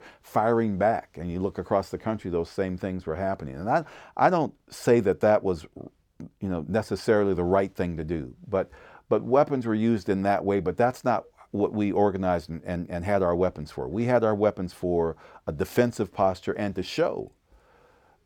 firing back. And you look across the country, those same things were happening. And I, I don't say that that was you know, necessarily the right thing to do, but, but weapons were used in that way. But that's not what we organized and, and, and had our weapons for. We had our weapons for a defensive posture and to show.